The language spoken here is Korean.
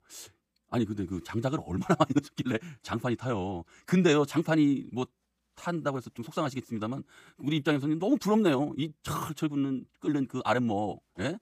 아니, 근데 그 장작을 얼마나 많이 넣었길래 장판이 타요. 근데요. 장판이 뭐 탄다고 해서 좀 속상하시겠습니다만, 우리 입장에서는 너무 부럽네요. 이 철철 굳는, 끓는 그 아랫목. 예?